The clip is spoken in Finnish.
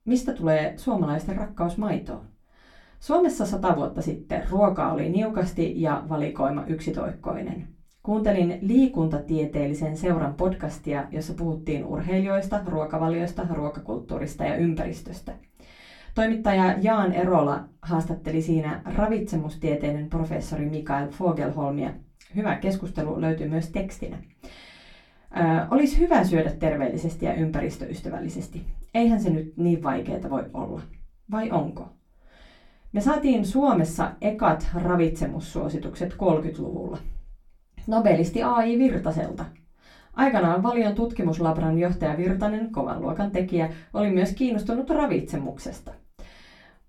Mistä tulee suomalaisten rakkaus maitoon? Suomessa sata vuotta sitten ruoka oli niukasti ja valikoima yksitoikkoinen. Kuuntelin liikuntatieteellisen seuran podcastia, jossa puhuttiin urheilijoista, ruokavaliosta, ruokakulttuurista ja ympäristöstä. Toimittaja Jaan Erola haastatteli siinä ravitsemustieteiden professori Mikael Fogelholmia. Hyvä keskustelu löytyy myös tekstinä. Ö, olisi hyvä syödä terveellisesti ja ympäristöystävällisesti. Eihän se nyt niin vaikeaa voi olla. Vai onko? Me saatiin Suomessa ekat ravitsemussuositukset 30-luvulla, Nobelisti A.I. Virtaselta. Aikanaan Valion tutkimuslabran johtaja Virtanen, kovan luokan tekijä, oli myös kiinnostunut ravitsemuksesta.